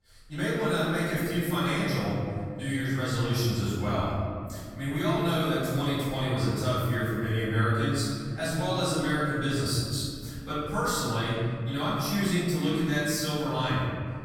you may want to make a few financial New Year's resolutions as well. I mean, we all know that 2020 was a tough year for many Americans, as well as American businesses. But personally, you know, I'm choosing to look at that silver lining